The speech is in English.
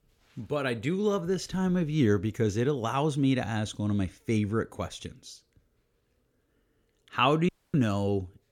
But I do love this time of year because it allows me to ask one of my favorite questions. How do know